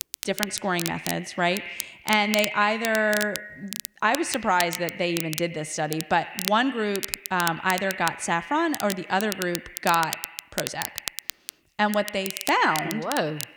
different scoring methods, right? And they either I was surprised that they even did this study, but one group um either got saffron or the other group got Prozac. And what they found,